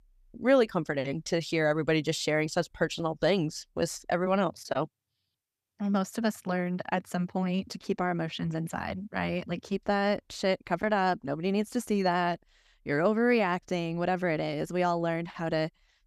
really comforting to hear everybody just sharing such personal things with everyone else. So most of us learned at some point to keep our emotions inside, right? Like keep that shit covered up, nobody needs to see that. You're overreacting, whatever it is. We all learned how to